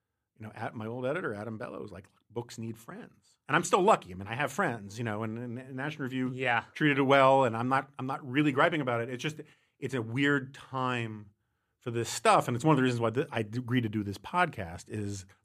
you know, at my old editor, Adam Bello, was like, "Books need friends." And I'm still lucky. I mean, I have friends. You know, and, and National Review yeah. treated it well, and I'm not. I'm not really griping about it. It's just, it's a weird time. This stuff, and it's one of the reasons why th- I agree to do this podcast is